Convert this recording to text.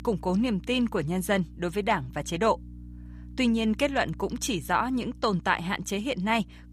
củng cố niềm tin của nhân dân đối với Đảng và chế độ. Tuy nhiên, kết luận cũng chỉ rõ những tồn tại hạn chế hiện nay